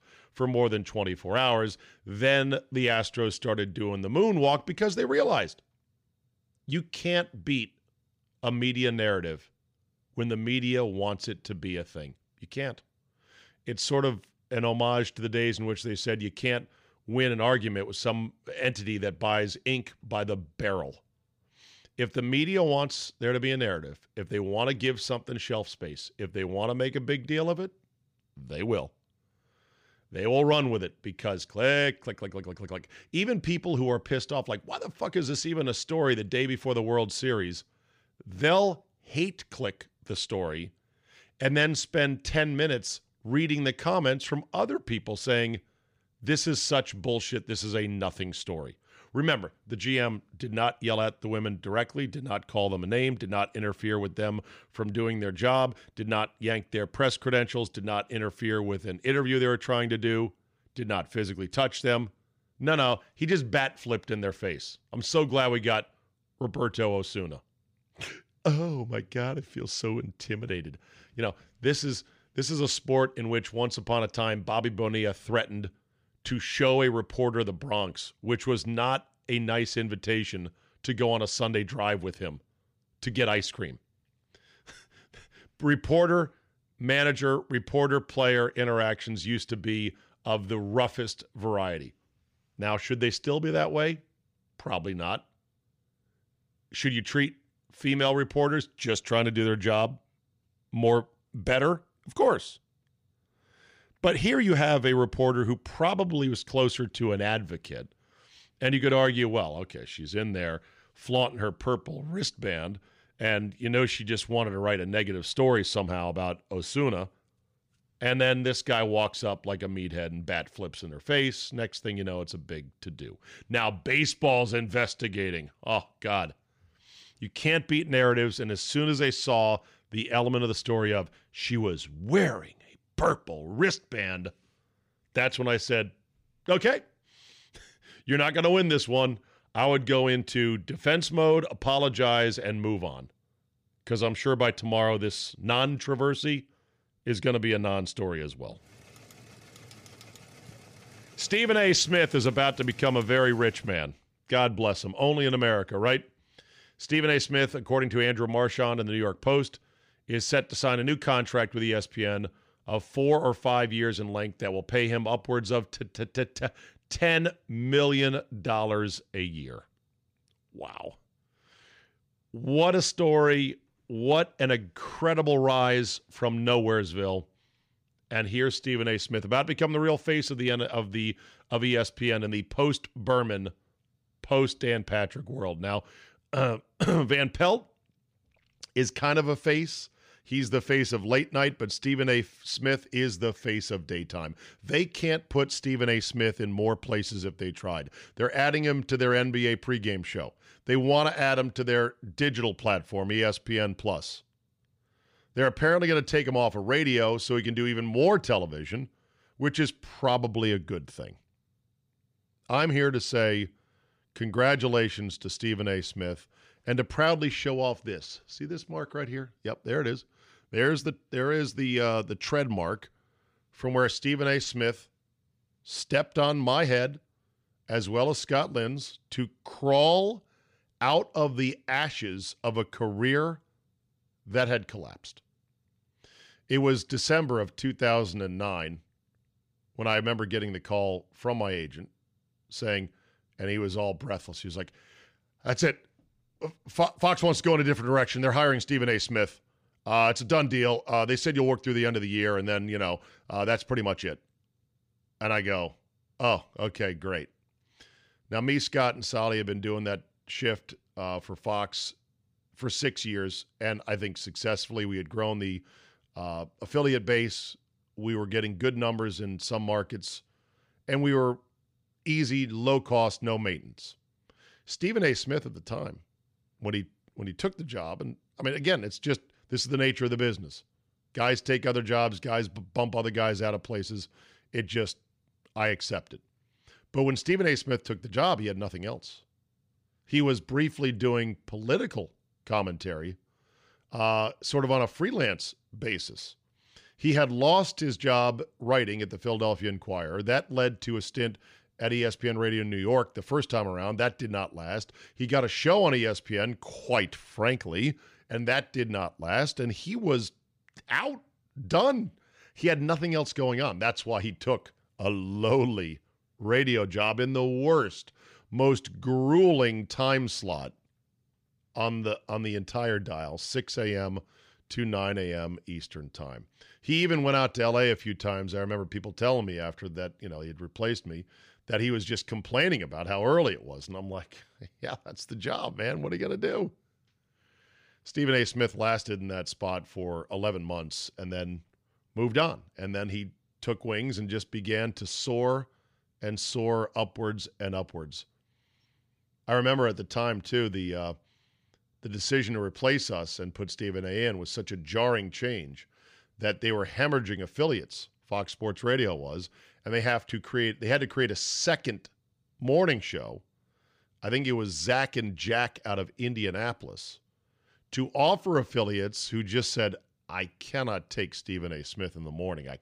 for more than 24 hours. Then the Astros started doing the moonwalk because they realized you can't beat a media narrative when the media wants it to be a thing. You can't. It's sort of an homage to the days in which they said, you can't win an argument with some entity that buys ink by the barrel if the media wants there to be a narrative if they want to give something shelf space if they want to make a big deal of it they will they will run with it because click click click click click click even people who are pissed off like why the fuck is this even a story the day before the world series they'll hate click the story and then spend 10 minutes reading the comments from other people saying this is such bullshit. This is a nothing story. Remember, the GM did not yell at the women directly, did not call them a name, did not interfere with them from doing their job, did not yank their press credentials, did not interfere with an interview they were trying to do, did not physically touch them. No, no. He just bat flipped in their face. I'm so glad we got Roberto Osuna. oh my god, I feel so intimidated. You know, this is this is a sport in which once upon a time Bobby Bonilla threatened to show a reporter of the Bronx, which was not a nice invitation to go on a Sunday drive with him to get ice cream. reporter manager, reporter player interactions used to be of the roughest variety. Now, should they still be that way? Probably not. Should you treat female reporters just trying to do their job more better? Of course. But here you have a reporter who probably was closer to an advocate. And you could argue, well, okay, she's in there flaunting her purple wristband. And you know, she just wanted to write a negative story somehow about Osuna. And then this guy walks up like a meathead and bat flips in her face. Next thing you know, it's a big to do. Now, baseball's investigating. Oh, God. You can't beat narratives. And as soon as they saw the element of the story of she was wearing. Purple wristband. That's when I said, okay, you're not going to win this one. I would go into defense mode, apologize, and move on. Because I'm sure by tomorrow, this non-traversy is going to be a non-story as well. Stephen A. Smith is about to become a very rich man. God bless him. Only in America, right? Stephen A. Smith, according to Andrew Marchand in the New York Post, is set to sign a new contract with ESPN. Of four or five years in length that will pay him upwards of t- t- t- $10 million a year. Wow. What a story. What an incredible rise from nowheresville. And here's Stephen A. Smith about to become the real face of the of the of ESPN and the post Burman, post Dan Patrick world. Now, uh, Van Pelt is kind of a face. He's the face of late night, but Stephen A. Smith is the face of daytime. They can't put Stephen A. Smith in more places if they tried. They're adding him to their NBA pregame show. They want to add him to their digital platform, ESPN Plus. They're apparently going to take him off a of radio so he can do even more television, which is probably a good thing. I'm here to say congratulations to Stephen A. Smith and to proudly show off this. See this mark right here? Yep, there it is. There's the, there is the uh, the treadmark from where Stephen A. Smith stepped on my head, as well as Scott Lynn's, to crawl out of the ashes of a career that had collapsed. It was December of 2009 when I remember getting the call from my agent saying, and he was all breathless. He was like, That's it. Fox wants to go in a different direction. They're hiring Stephen A. Smith. Uh, it's a done deal. Uh, they said you'll work through the end of the year, and then you know uh, that's pretty much it. And I go, "Oh, okay, great." Now, me, Scott, and Sally have been doing that shift uh, for Fox for six years, and I think successfully we had grown the uh, affiliate base. We were getting good numbers in some markets, and we were easy, low cost, no maintenance. Stephen A. Smith at the time, when he when he took the job, and I mean, again, it's just this is the nature of the business guys take other jobs guys b- bump other guys out of places it just i accept it but when stephen a smith took the job he had nothing else he was briefly doing political commentary uh, sort of on a freelance basis he had lost his job writing at the philadelphia inquirer that led to a stint at espn radio in new york the first time around that did not last he got a show on espn quite frankly and that did not last. And he was out, done. He had nothing else going on. That's why he took a lowly radio job in the worst, most grueling time slot on the on the entire dial, 6 a.m. to 9 a.m. Eastern Time. He even went out to LA a few times. I remember people telling me after that, you know, he had replaced me that he was just complaining about how early it was. And I'm like, yeah, that's the job, man. What are you gonna do? Stephen A. Smith lasted in that spot for eleven months and then moved on, and then he took wings and just began to soar and soar upwards and upwards. I remember at the time too the uh, the decision to replace us and put Stephen A. in was such a jarring change that they were hemorrhaging affiliates. Fox Sports Radio was, and they have to create. They had to create a second morning show. I think it was Zach and Jack out of Indianapolis. To offer affiliates who just said, I cannot take Stephen A. Smith in the morning. I